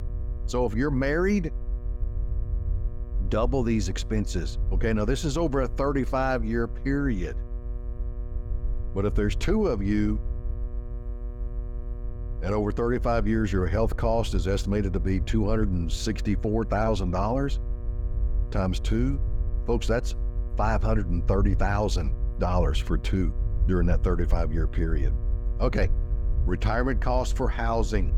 so if you're married double these expenses okay now this is over a 35 year period but if there's two of you and over 35 years, your health cost is estimated to be $264,000 times two. Folks, that's $530,000 for two during that 35 year period. Okay, retirement costs for housing.